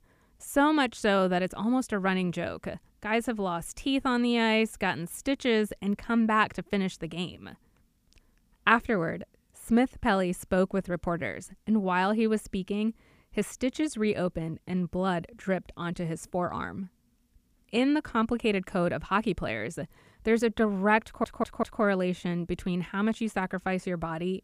So much so that it's almost a running joke. Guys have lost teeth on the ice, gotten stitches, and come back to finish the game. Afterward, Smith Pelly spoke with reporters, and while he was speaking, his stitches reopened and blood dripped onto his forearm. In the complicated code of hockey players, there's a direct correlation between how much you sacrifice your body